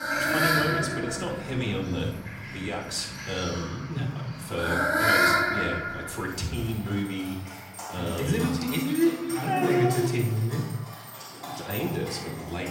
funny moments but it's not heavy on the, the yucks um no. for and I just yeah like for a teen movie um, Is, it a teen, is movie? it a teen movie? I don't now? think it's a teen movie. It's aimed at sort of